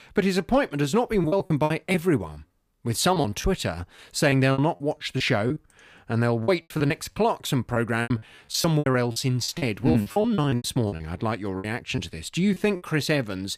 but his appointment has not been welcomed by everyone, with some on Twitter saying they'll not watch the show. And they'll wait for the next Clarkson programme somewhere else instead. Well, mm. from nine this morning, I'd like your reaction to this. Do you think Chris Evans